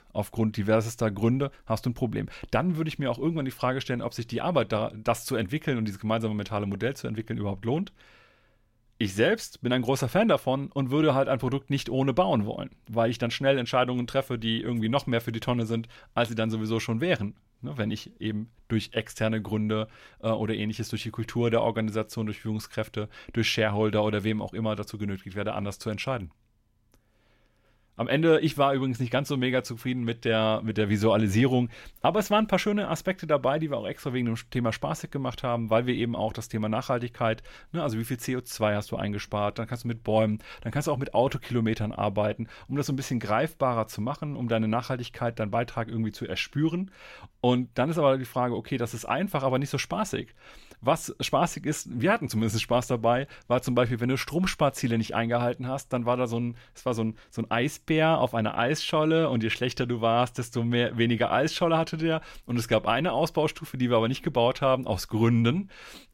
aufgrund diversester Gründe, hast du ein Problem. Dann würde ich mir auch irgendwann die Frage stellen, ob sich die Arbeit da das zu entwickeln und dieses gemeinsame mentale Modell zu entwickeln überhaupt lohnt. Ich selbst bin ein großer Fan davon und würde halt ein Produkt nicht ohne bauen wollen, weil ich dann schnell Entscheidungen treffe, die irgendwie noch mehr für die Tonne sind, als sie dann sowieso schon wären, wenn ich eben durch externe Gründe oder ähnliches, durch die Kultur der Organisation, durch Führungskräfte, durch Shareholder oder wem auch immer dazu genötigt werde, anders zu entscheiden. Am Ende, ich war übrigens nicht ganz so mega zufrieden mit der, mit der Visualisierung. Aber es waren ein paar schöne Aspekte dabei, die wir auch extra wegen dem Thema Spaßig gemacht haben, weil wir eben auch das Thema Nachhaltigkeit, ne, also wie viel CO2 hast du eingespart, dann kannst du mit Bäumen, dann kannst du auch mit Autokilometern arbeiten, um das so ein bisschen greifbarer zu machen, um deine Nachhaltigkeit, deinen Beitrag irgendwie zu erspüren. Und dann ist aber die Frage, okay, das ist einfach, aber nicht so spaßig. Was spaßig ist, wir hatten zumindest Spaß dabei, war zum Beispiel, wenn du Stromsparziele nicht eingehalten hast, dann war da so ein, es war so ein, so ein Eis- auf eine Eisscholle und je schlechter du warst, desto mehr weniger Eisscholle hatte der. Und es gab eine Ausbaustufe, die wir aber nicht gebaut haben, aus Gründen,